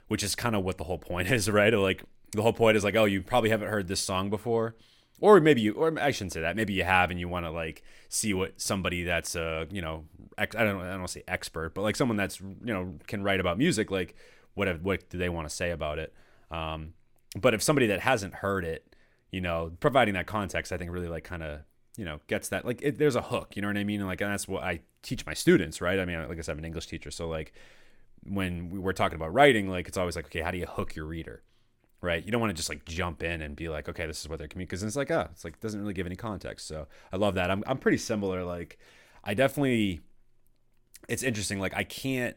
which is kind of what the whole point is, right? Like, the whole point is like, oh, you probably haven't heard this song before, or maybe you. Or I shouldn't say that. Maybe you have, and you want to like see what somebody that's a you know, ex- I don't, I don't say expert, but like someone that's you know can write about music. Like, what what do they want to say about it? Um But if somebody that hasn't heard it, you know, providing that context, I think really like kind of. You know, gets that like it, there's a hook. You know what I mean? Like and that's what I teach my students, right? I mean, like I said, I'm an English teacher, so like when we're talking about writing, like it's always like, okay, how do you hook your reader? Right? You don't want to just like jump in and be like, okay, this is what they're coming. because it's like, oh it's like doesn't really give any context. So I love that. I'm, I'm pretty similar. Like I definitely, it's interesting. Like I can't